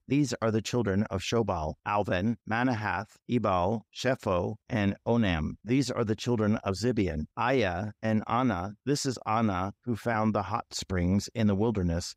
These are the children of Shobal, Alvan, Manahath, Ebal, Shepho, and Onam. These are the children of Zibian: Aya, and Anna. This is Anna who found the hot springs in the wilderness